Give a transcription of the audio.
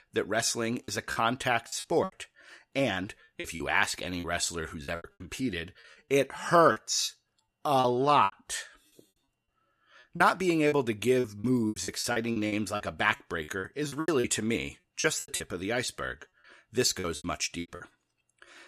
that wrestling is a contact sport. And if you ask any wrestler who's ever competed, it hurts a lot. Not being able to give moves exciting names like a backbreaker is really to me just the tip of the iceberg. This goes much deeper.